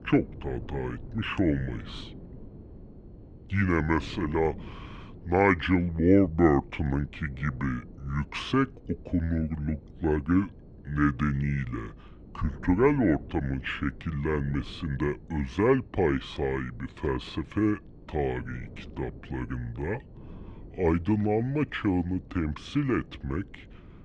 çok da hata etmiş olmayız. Yine mesela Nigel Warburton'unki gibi yüksek okunurlukları nedeniyle kültürel ortamın şekillenmesinde özel pay sahibi felsefe tarihi kitaplarında aydınlanma çağını temsil etmek